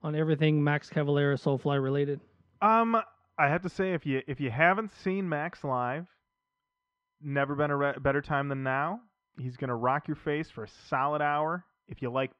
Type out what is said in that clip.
on everything Max Cavalera Soulfly related? Um, I have to say, if you if you haven't seen Max live, never been a re- better time than now. He's gonna rock your face for a solid hour. If you like